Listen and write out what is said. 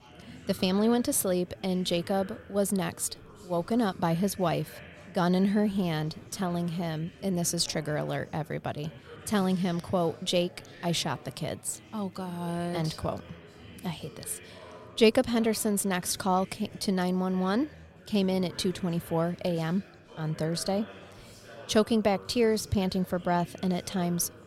The family went to sleep, and Jacob was next woken up by his wife, gun in her hand, telling him, and this is trigger alert, everybody, telling him, "quote Jake, I shot the kids." Oh God. End quote i hate this. jacob henderson's next call to 911 came in at 2:24 a.m. on thursday. choking back tears, panting for breath, and at times